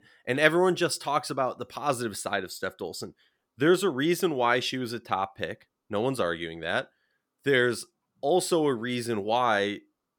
and everyone just talks about the positive side of Steph Dolson. There's a reason why she was a top pick. No one's arguing that. There's also a reason why